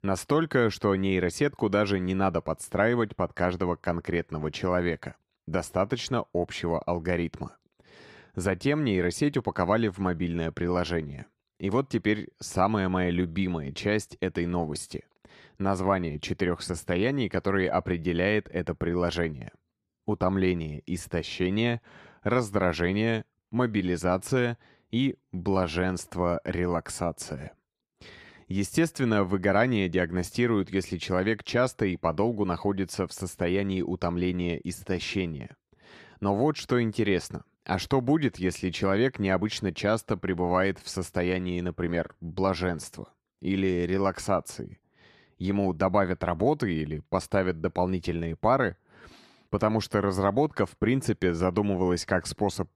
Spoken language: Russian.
Настолько, что нейросетку даже не надо подстраивать под каждого конкретного человека. Достаточно общего алгоритма. Затем нейросеть упаковали в мобильное приложение. И вот теперь самая моя любимая часть этой новости. Название четырех состояний, которые определяет это приложение. Утомление истощение, раздражение, мобилизация и блаженство-релаксация. Естественно, выгорание диагностируют, если человек часто и подолгу находится в состоянии утомления и истощения. Но вот что интересно. А что будет, если человек необычно часто пребывает в состоянии, например, блаженства или релаксации? Ему добавят работы или поставят дополнительные пары? Потому что разработка, в принципе, задумывалась как способ